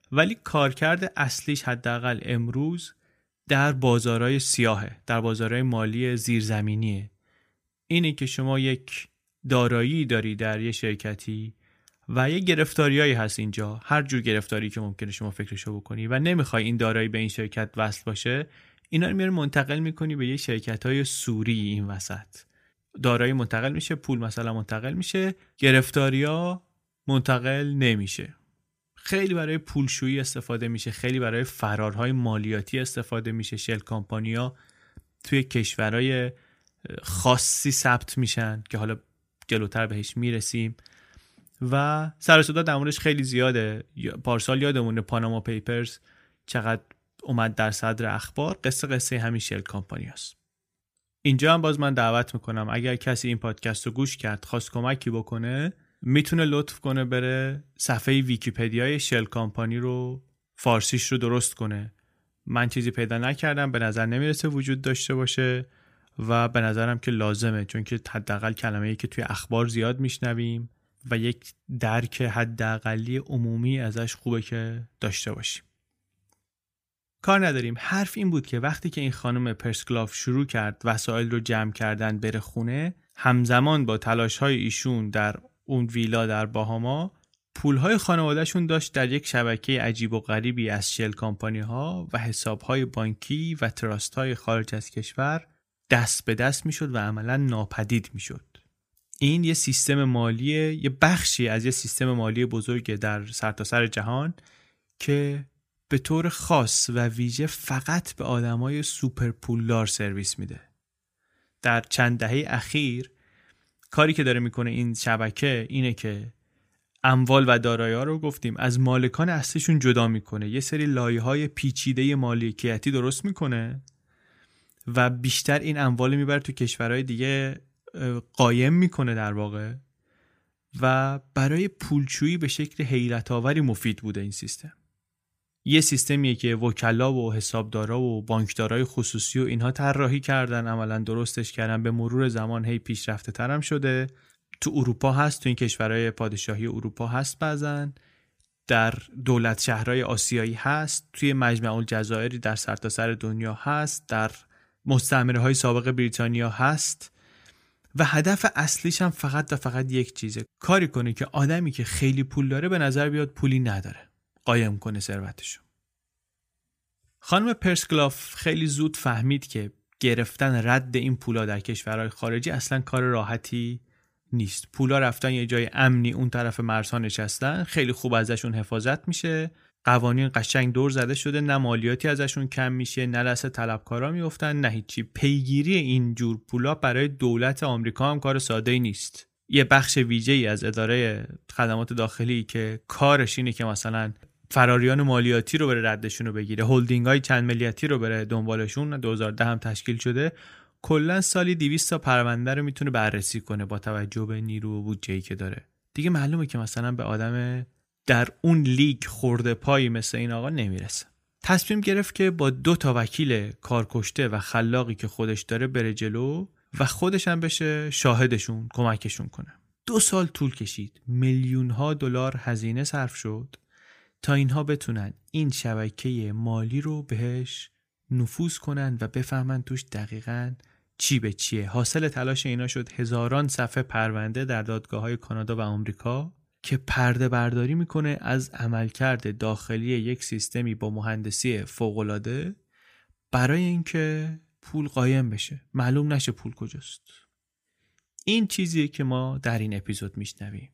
ولی کارکرد اصلیش حداقل امروز در بازارهای سیاهه در بازارهای مالی زیرزمینیه اینه که شما یک دارایی داری در یه شرکتی و یه گرفتاریایی هست اینجا هر جور گرفتاری که ممکنه شما فکرشو بکنی و نمیخوای این دارایی به این شرکت وصل باشه اینا رو منتقل میکنی به یه شرکت های سوری این وسط دارایی منتقل میشه پول مثلا منتقل میشه گرفتاریا منتقل نمیشه خیلی برای پولشویی استفاده میشه خیلی برای فرارهای مالیاتی استفاده میشه شل کامپانیا توی کشورهای خاصی ثبت میشن که حالا جلوتر بهش میرسیم و سر صدا در خیلی زیاده پارسال یادمون پاناما پیپرز چقدر اومد در صدر اخبار قصه قصه همین شل کمپانی هست. اینجا هم باز من دعوت میکنم اگر کسی این پادکست رو گوش کرد خواست کمکی بکنه میتونه لطف کنه بره صفحه ویکیپدیای شل کمپانی رو فارسیش رو درست کنه من چیزی پیدا نکردم به نظر نمیرسه وجود داشته باشه و به نظرم که لازمه چون که حداقل کلمه ای که توی اخبار زیاد میشنویم و یک درک حداقلی عمومی ازش خوبه که داشته باشیم کار نداریم حرف این بود که وقتی که این خانم پرسکلاف شروع کرد وسایل رو جمع کردن بره خونه همزمان با تلاش ایشون در اون ویلا در باهاما پول های خانوادهشون داشت در یک شبکه عجیب و غریبی از شل کامپانی ها و حساب های بانکی و تراست های خارج از کشور دست به دست می و عملا ناپدید می شود. این یه سیستم مالی یه بخشی از یه سیستم مالی بزرگ در سرتاسر سر جهان که به طور خاص و ویژه فقط به آدم های سوپر پولدار سرویس میده در چند دهه اخیر کاری که داره میکنه این شبکه اینه که اموال و دارای ها رو گفتیم از مالکان اصلیشون جدا میکنه یه سری لایه های پیچیده مالیکیتی درست میکنه و بیشتر این اموال میبره تو کشورهای دیگه قایم میکنه در واقع و برای پولچویی به شکل حیرت آوری مفید بوده این سیستم یه سیستمیه که وکلا و حسابدارا و بانکدارای خصوصی و اینها طراحی کردن عملا درستش کردن به مرور زمان هی پیشرفته ترم شده تو اروپا هست تو این کشورهای پادشاهی اروپا هست بزن در دولت شهرهای آسیایی هست توی مجمع الجزایری در سرتاسر سر دنیا هست در مستعمره سابق بریتانیا هست و هدف اصلیش هم فقط و فقط یک چیزه کاری کنه که آدمی که خیلی پول داره به نظر بیاد پولی نداره قایم کنه ثروتشو خانم پرسکلاف خیلی زود فهمید که گرفتن رد این پولا در کشورهای خارجی اصلا کار راحتی نیست پولا رفتن یه جای امنی اون طرف مرسا نشستن خیلی خوب ازشون حفاظت میشه قوانین قشنگ دور زده شده نه مالیاتی ازشون کم میشه نه دست طلبکارا میفتن نه هیچی پیگیری این جور پولا برای دولت آمریکا هم کار ساده ای نیست یه بخش ویژه ای از اداره خدمات داخلی که کارش اینه که مثلا فراریان مالیاتی رو بره ردشون رو بگیره هولدینگ های چند ملیتی رو بره دنبالشون 2010 هم تشکیل شده کلا سالی 200 تا پرونده رو میتونه بررسی کنه با توجه به نیرو و که داره دیگه معلومه که مثلا به آدم در اون لیگ خورده پای مثل این آقا نمیرسه تصمیم گرفت که با دو تا وکیل کارکشته و خلاقی که خودش داره بره جلو و خودش هم بشه شاهدشون کمکشون کنه دو سال طول کشید میلیون دلار هزینه صرف شد تا اینها بتونن این شبکه مالی رو بهش نفوذ کنن و بفهمن توش دقیقا چی به چیه حاصل تلاش اینا شد هزاران صفحه پرونده در دادگاه های کانادا و آمریکا که پرده برداری میکنه از عملکرد داخلی یک سیستمی با مهندسی فوقالعاده برای اینکه پول قایم بشه معلوم نشه پول کجاست این چیزیه که ما در این اپیزود میشنویم